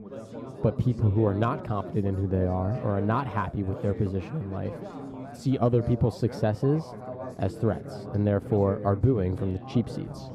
But people who are not confident in who they are or are not happy with their position in life see other people's successes as threats and therefore are booing from the cheap seats.